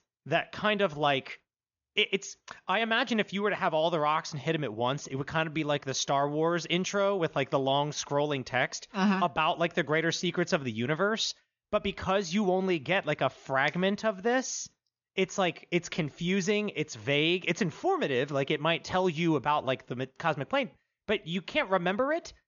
that kind of like it, it's i imagine if you were to have all the rocks and hit him at once it would kind of be like the star wars intro with like the long scrolling text uh-huh. about like the greater secrets of the universe but because you only get like a fragment of this it's like it's confusing it's vague it's informative like it might tell you about like the cosmic plane but you can't remember it